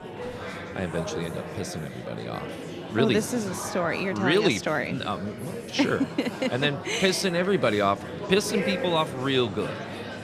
I eventually end up pissing everybody off. Really, oh, this is a story you're telling really, a story. Um, well, sure, and then pissing everybody off, pissing people off real good.